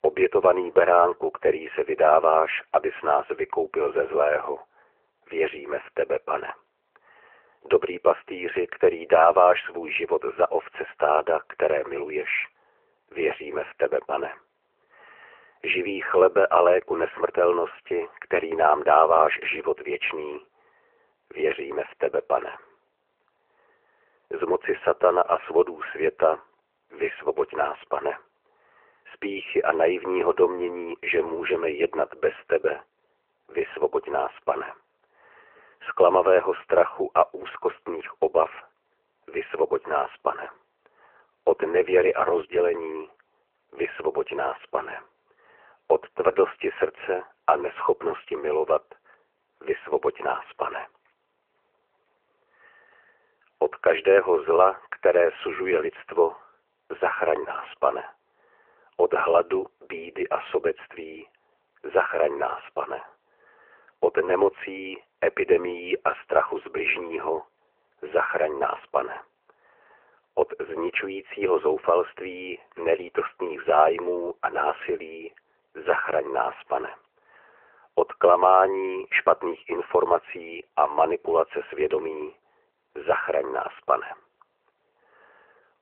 Obětovaný beránku, který se vydáváš, aby s nás vykoupil ze zlého, věříme v tebe, pane. Dobrý pastýři, který dáváš svůj život za ovce stáda, které miluješ, věříme v tebe, pane. Živý chlebe a léku nesmrtelnosti, který nám dáváš život věčný, věříme v tebe, pane. Z moci satana a svodů světa vysvoboď nás, pane. Spíchy a naivního domnění, že můžeme jednat bez tebe, vysvoboď nás, pane. Zklamavého strachu a úzkostných obav, vysvoboď nás, pane. Od nevěry a rozdělení, vysvoboď nás, pane. Od tvrdosti srdce a neschopnosti milovat, vysvoboď nás, pane. Od každého zla, které sužuje lidstvo, zachraň nás, pane. Od hladu, bídy a sobectví, zachraň nás, pane. Od nemocí, Epidemii a strachu zbližního zachraň nás, pane. Od zničujícího zoufalství, nelítostných zájmů a násilí zachraň nás, pane. Od klamání, špatných informací a manipulace svědomí zachraň nás, pane.